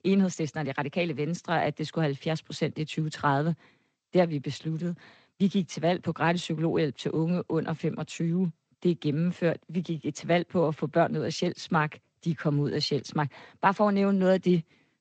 enhedslisten og det radikale venstre, at det skulle have 70 procent i 2030. Det har vi besluttet. Vi gik til valg på gratis psykologhjælp til unge under 25 det er gennemført. Vi gik et valg på at få børn ud af sjældsmark. De er kommet ud af sjældsmark. Bare for at nævne noget af det,